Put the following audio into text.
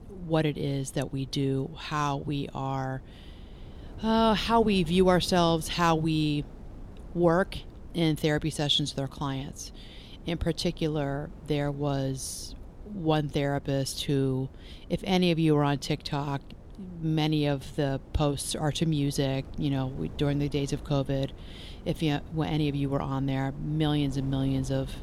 what it is that we do, how we are, uh, how we view ourselves, how we work in therapy sessions with our clients. In particular, there was one therapist who, if any of you are on TikTok many of the posts are to music, you know, we, during the days of covid, if you, when any of you were on there, millions and millions of